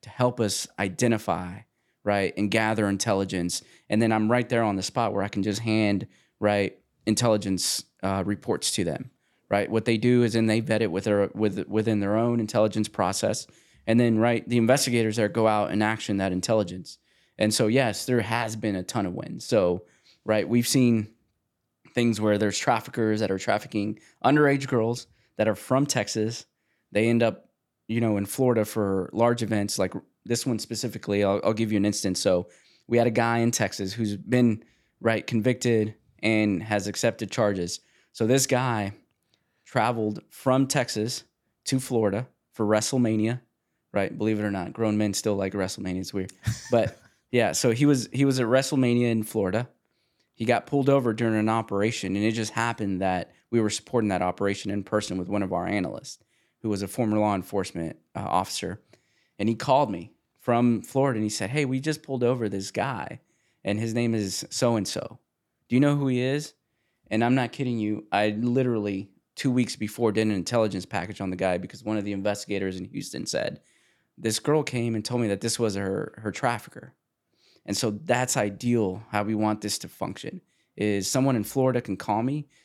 to help us identify, right, and gather intelligence. And then I'm right there on the spot where I can just hand, right, intelligence uh, reports to them, right? What they do is then they vet it with their, with, within their own intelligence process. And then, right, the investigators there go out and action that intelligence. And so yes, there has been a ton of wins. So, right, we've seen things where there's traffickers that are trafficking underage girls that are from Texas. They end up, you know, in Florida for large events like this one specifically. I'll, I'll give you an instance. So, we had a guy in Texas who's been right convicted and has accepted charges. So this guy traveled from Texas to Florida for WrestleMania, right? Believe it or not, grown men still like WrestleMania. It's weird, but. Yeah, so he was, he was at WrestleMania in Florida. He got pulled over during an operation, and it just happened that we were supporting that operation in person with one of our analysts, who was a former law enforcement officer. And he called me from Florida and he said, Hey, we just pulled over this guy, and his name is so and so. Do you know who he is? And I'm not kidding you. I literally, two weeks before, did an intelligence package on the guy because one of the investigators in Houston said, This girl came and told me that this was her, her trafficker. And so that's ideal how we want this to function. Is someone in Florida can call me,